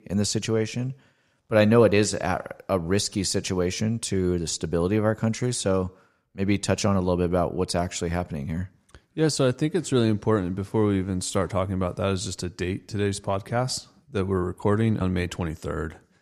in the situation, but I know it is a risky situation to the stability of our country, so maybe touch on a little bit about what's actually happening here.: Yeah, so I think it's really important before we even start talking about that is just a date today's podcast that we're recording on may twenty third